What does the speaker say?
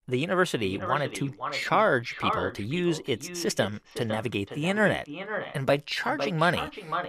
The university wanted to charge people to use its system to navigate the internet. And by charging money,